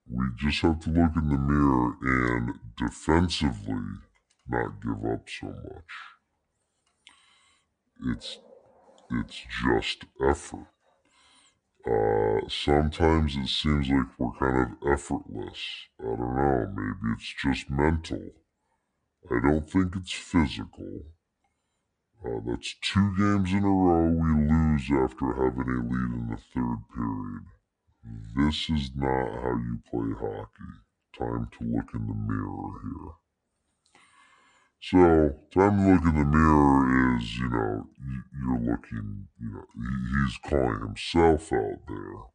We just have to look in the mirror and defensively not give up so much. It's it's just effort. Uh, sometimes it seems like we're kind of effortless. I don't know. Maybe it's just mental. I don't think it's physical. Uh, that's two games in a row we lose after having a lead in the third period. This is not how you play hockey. Time to look in the mirror here. So time to look in the mirror is you know you're looking. You know he's calling himself out there,